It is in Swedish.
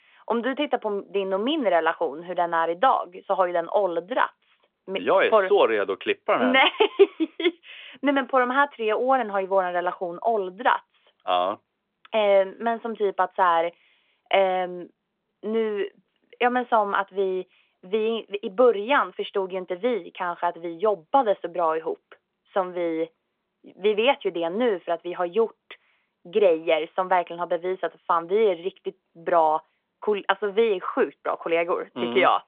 Om du tittar på din och min relation, hur den är idag, så har ju den åldrats. Jag är på... så redo att klippa den här. Nej! Nej men på de här tre åren har ju vår relation åldrats. Ja. Eh, men som typ att så här... Eh, nu... Ja, men som att vi, vi... I början förstod ju inte vi kanske att vi jobbade så bra ihop som vi... Vi vet ju det nu för att vi har gjort grejer som verkligen har bevisat att fan, vi är riktigt bra koll- Alltså, Vi är sjukt bra kollegor, tycker mm. jag.